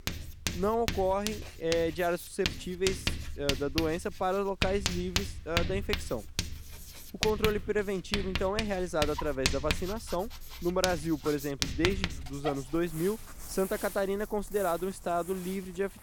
não ocorre é, de áreas suscetíveis uh, da doença para locais livres uh, da infecção. O controle preventivo, então, é realizado através da vacinação. No Brasil, por exemplo, desde os anos 2000, Santa Catarina é considerado um estado livre de